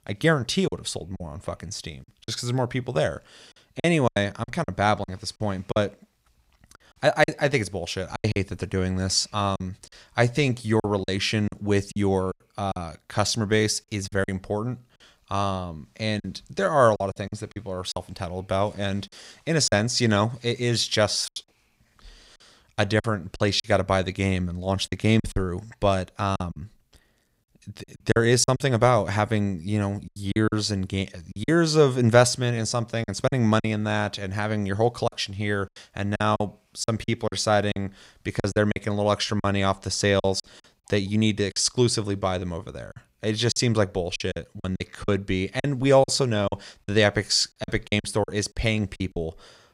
I guarantee it would have sold more on fucking Steam just because there's more people there. Anyway, I'm kind of babbling at this point, but I, I, I think it's bullshit. I hate that they're doing this. Um, I think your relation with your uh, customer base is very important um and there are a lot of things that people are self entitled about and in a sense you know it is just a different place you got to buy the game and launch the game through but um th- there is something about having you know years and ga- years of investment in something and spending money in that and having your whole collection here and now some people are deciding because they're making a little extra money off the sales that you need to exclusively buy them over there. It just seems like bullshit when they could be. And we also know that the Epic Epic Game Store is paying people